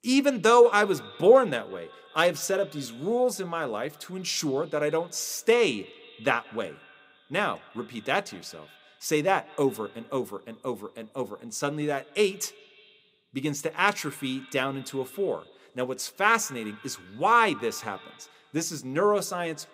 Even though I was born that way, I have set up these rules in my life to ensure that I don't stay that way. Now, repeat that to yourself. Say that over and over and over and over. And suddenly that eight begins to atrophy down into a four. Now, what's fascinating is why this happens. This is neuroscience